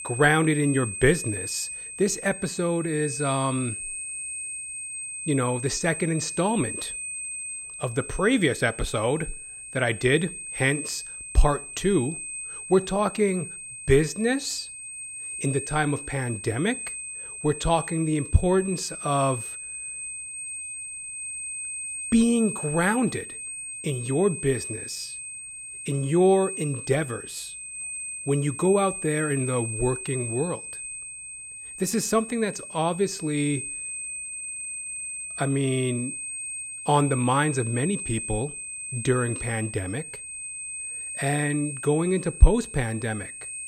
Grounded in Your Business. This episode is, um, you know, the second installment of the previous episode that I did, hence part two. We're talking business in the time of pandemic. We're talking the importance of being grounded in your business. In your endeavors, when you go out there in the working world, this is something that's obviously, I mean, on the minds of many people during pandemic and going into post pandemic.